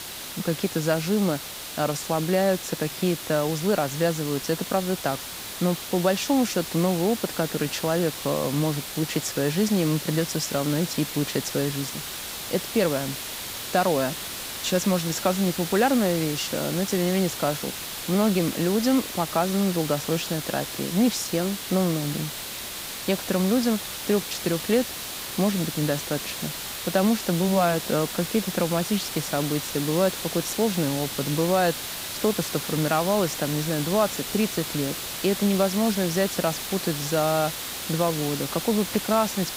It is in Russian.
какие-то зажимы расслабляются, какие-то узлы развязываются. Это правда так. Но по большому счету новый опыт, который человек может получить в своей жизни, ему придется все равно идти и получать в своей жизни. Это первое. Второе. Сейчас, может быть, скажу непопулярную вещь, но тем не менее скажу. Многим людям показана долгосрочная терапия. Не всем, но многим. Некоторым людям трех-четырех лет может быть недостаточно. Потому что бывают какие-то травматические события, бывает какой-то сложный опыт, бывает что-то, что формировалось там, не знаю, 20-30 лет. И это невозможно взять и распутать за два года. Какой бы прекрасный